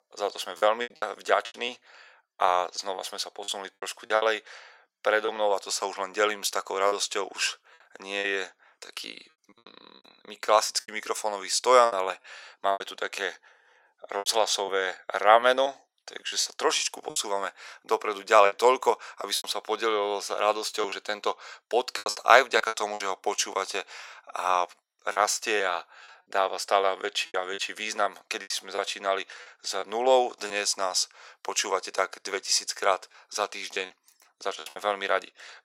za to sme veľmi vďační a znova sme sa posunuli trošku ďalej predo mnou, a to sa už len delím s takou radosťou, už nie je taký mm, klasický mikrofónový stojan, ale máme tu také rozhlasové rameno, takže sa trošičku posúvame dopredu ďalej toľko, aby som sa podelil s radosťou, že tento podcast, aj vďaka tomu, že ho počúvate, a rastie a dáva stále väčší a väčší význam. Kedy sme začínali s nulou, dnes nás počúvate tak 2000 krát za týždeň, za čo sme veľmi radi.